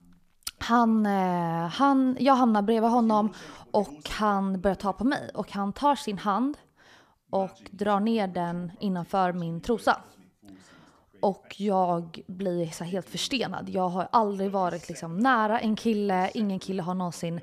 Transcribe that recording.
Han, eh, han, jag hamnar bredvid honom och han börjar ta på mig. Och han tar sin hand och drar ner den innanför min trosa. Och jag blir så helt förstenad. Jag har aldrig varit liksom nära en kille. Ingen kille har någonsin